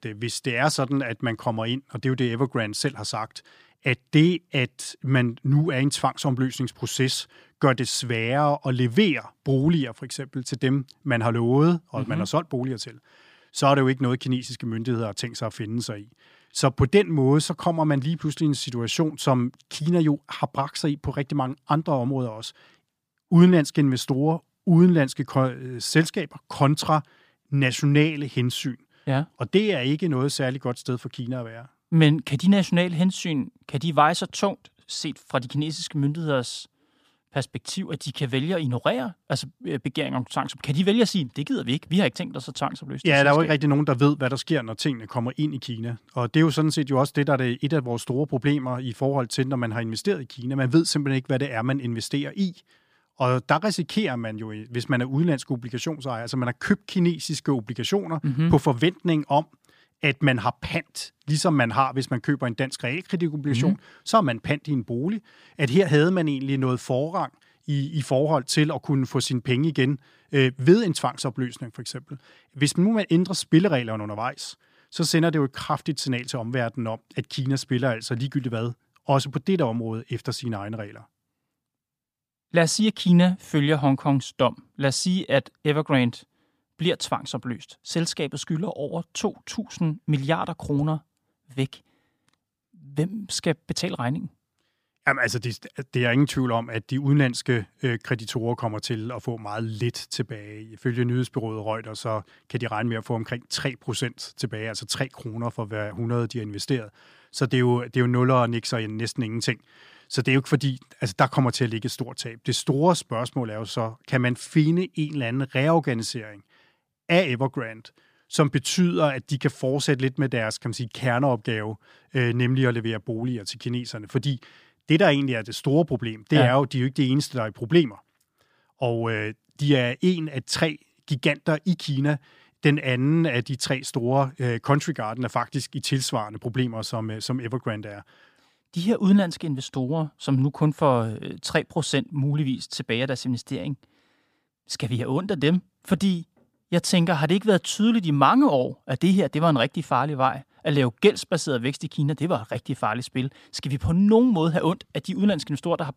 hvis det er sådan, at man kommer ind, og det er jo det, Evergrande selv har sagt, at det, at man nu er i en tvangsomløsningsproces, gør det sværere at levere boliger, for eksempel, til dem, man har lovet, og man mm-hmm. har solgt boliger til, så er det jo ikke noget, kinesiske myndigheder har tænkt sig at finde sig i. Så på den måde, så kommer man lige pludselig i en situation, som Kina jo har bragt sig i på rigtig mange andre områder også. Udenlandske investorer, udenlandske kø- selskaber, kontra nationale hensyn. Ja. Og det er ikke noget særligt godt sted for Kina at være. Men kan de nationale hensyn, kan de veje så tungt set fra de kinesiske myndigheders perspektiv, at de kan vælge at ignorere altså om tvangsop. Kan de vælge at sige, det gider vi ikke, vi har ikke tænkt os at tvangsopløse det. Ja, der tansomløse. er jo ikke rigtig nogen, der ved, hvad der sker, når tingene kommer ind i Kina. Og det er jo sådan set jo også det, der er et af vores store problemer i forhold til, når man har investeret i Kina. Man ved simpelthen ikke, hvad det er, man investerer i. Og der risikerer man jo, hvis man er udenlandske obligationsejer, altså man har købt kinesiske obligationer mm-hmm. på forventning om, at man har pant, ligesom man har, hvis man køber en dansk realkreditobligation, mm-hmm. så er man pant i en bolig, at her havde man egentlig noget forrang i, i forhold til at kunne få sine penge igen øh, ved en tvangsopløsning for eksempel. Hvis man, nu man ændrer spillereglerne undervejs, så sender det jo et kraftigt signal til omverdenen om, at Kina spiller altså ligegyldigt hvad, også på det der område efter sine egne regler. Lad os sige, at Kina følger Hongkongs dom. Lad os sige, at Evergrande bliver tvangsopløst. Selskabet skylder over 2.000 milliarder kroner væk. Hvem skal betale regningen? Jamen, altså, det, er ingen tvivl om, at de udenlandske kreditorer kommer til at få meget lidt tilbage. Ifølge nyhedsbyrået Reuters, så kan de regne med at få omkring 3% tilbage, altså 3 kroner for hver 100, de har investeret. Så det er jo, jo nuller og nixer i næsten ingenting. Så det er jo ikke fordi, altså, der kommer til at ligge et stort tab. Det store spørgsmål er jo så, kan man finde en eller anden reorganisering, af Evergrande, som betyder, at de kan fortsætte lidt med deres kan man sige, kerneopgave, øh, nemlig at levere boliger til kineserne. Fordi det, der egentlig er det store problem, det er ja. jo, de er jo ikke det eneste, der er i problemer. Og øh, de er en af tre giganter i Kina, den anden af de tre store. Øh, Country garden er faktisk i tilsvarende problemer, som, øh, som Evergrande er. De her udenlandske investorer, som nu kun får 3% muligvis tilbage af deres investering, skal vi have ondt af dem? Fordi jeg tænker, har det ikke været tydeligt i mange år, at det her det var en rigtig farlig vej? At lave gældsbaseret vækst i Kina, det var et rigtig farligt spil. Skal vi på nogen måde have ondt af de udenlandske investorer, der har